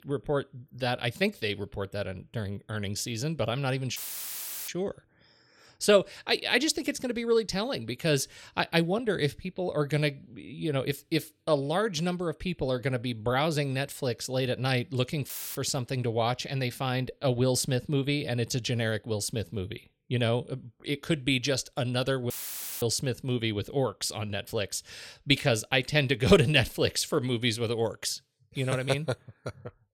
Report that I think they report that in, during earnings season, but I'm not even sure. So I, I just think it's gonna be really telling because I, I wonder if people are gonna you know, if if a large number of people are gonna be browsing Netflix late at night looking for something to watch and they find a Will Smith movie and it's a generic Will Smith movie, you know? It could be just another Will Smith movie with orcs on Netflix because I tend to go to Netflix for movies with orcs. You know what I mean?